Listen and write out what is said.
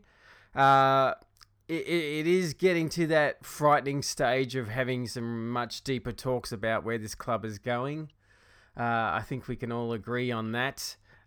Uh it is getting to that frightening stage of having some much deeper talks about where this club is going. Uh, I think we can all agree on that.